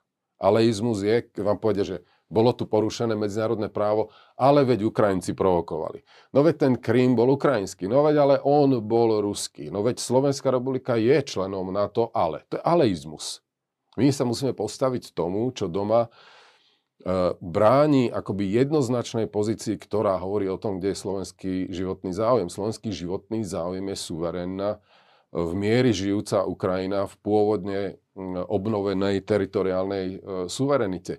Aleizmus je, keď vám povedia, že bolo tu porušené medzinárodné právo, ale veď Ukrajinci provokovali. No veď ten Krym bol ukrajinský, no veď ale on bol ruský. No veď Slovenská republika je členom na to, ale. To je aleizmus. My sa musíme postaviť tomu, čo doma bráni akoby jednoznačnej pozícii, ktorá hovorí o tom, kde je slovenský životný záujem. Slovenský životný záujem je suverénna v miery žijúca Ukrajina v pôvodne obnovenej teritoriálnej suverenite.